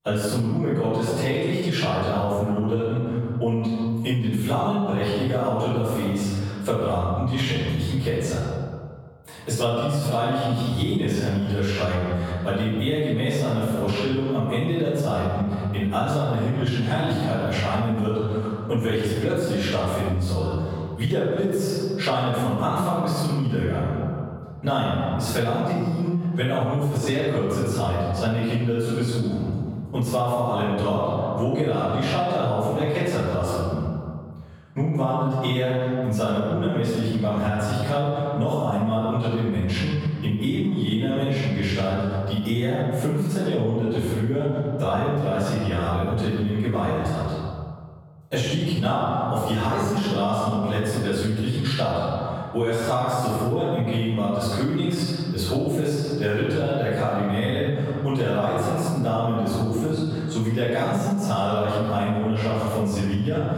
als zum Ruhme Gottes täglich die Scheiterhaufen loderten und. In den Flammen prächtiger Autodafes verbrannten die schändlichen Ketzer. Es war dies freilich nicht jenes Herniedersteigen, bei dem er gemäß seiner Vorstellung am Ende der Zeiten in all seiner himmlischen Herrlichkeit erscheinen wird und welches plötzlich stattfinden soll, wie der Blitz scheinet von Anfang bis zum Niedergang. Nein, es verlangte ihn, wenn auch nur für sehr kurze Zeit, seine Kinder zu besuchen, und zwar vor allem dort, wo gerade die Scheiterhaufen der Ketzer prasselten. Nun wandelt er in seiner unermesslichen Barmherzigkeit noch einmal unter den Menschen in eben jener Menschengestalt, die er 15 Jahrhunderte früher, 33 Jahre unter ihnen, geweilt hat. Er stieg hinab auf die heißen Straßen und Plätze der südlichen Stadt. Wo erst tags zuvor in Gegenwart des Königs, des Hofes, der Ritter, der Kardinäle und der reizendsten Damen des Hofes sowie der ganzen zahlreichen Einwohnerschaft von Sevilla